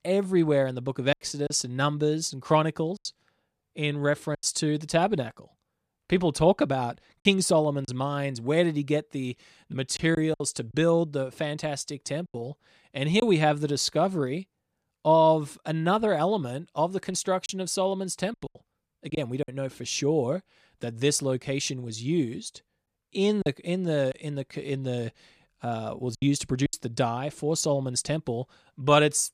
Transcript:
everywhere in the book of exodus and numbers and chronicles in reference to the tabernacle people talk about king solomon's mines where did he get the materials to build the fantastic temple and here we have the discovery of another element of the construction of solomon's temple again we don't know for sure that this location was used in the in the in the in the uh, was used to produce the dye for Solomon's temple, but it's